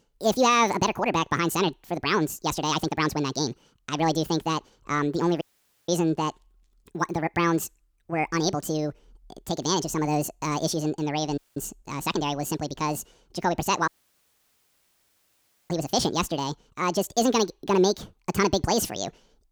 if you have a better quarterback behind center for the Browns yesterday, I think the Browns win that game. I really do think that um, the only reason that what the Browns were unable to take advantage of some of those uh, issues in, in the Ravens' uh, secondary was simply because. Jacoby Brissett, while he was efficient yesterday, uh, just isn't going to going to make a ton of big plays for you.